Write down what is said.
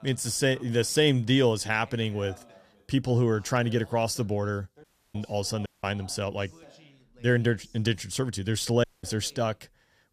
mean, it's the same—the same deal is happening with people who are trying to get across the border, then all of a sudden they find themselves like they're in indentured, indentured servitude, they're slaves, they're stuck